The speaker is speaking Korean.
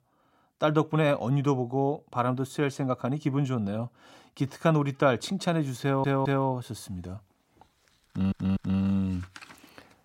딸 덕분에 언니도 보고 바람도 쐬 생각하니 기분 좋네요. 기특한 우리 딸 칭찬해 주세요 하셨습니다. 음